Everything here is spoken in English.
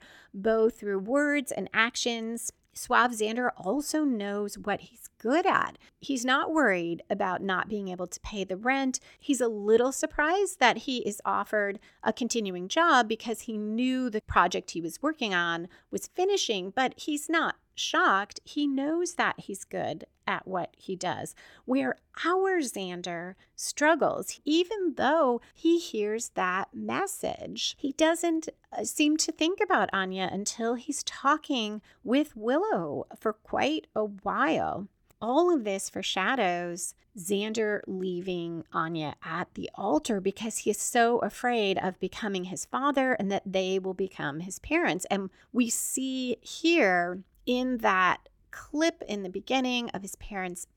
both through words and actions. Suave Xander also knows what he's good at. He's not worried about not being able to pay the rent. He's a little surprised that he is offered a continuing job because he knew the project he was working on was finishing, but he's not. Shocked, he knows that he's good at what he does. Where our Xander struggles, even though he hears that message, he doesn't seem to think about Anya until he's talking with Willow for quite a while. All of this foreshadows Xander leaving Anya at the altar because he is so afraid of becoming his father and that they will become his parents. And we see here. In that clip in the beginning of his parents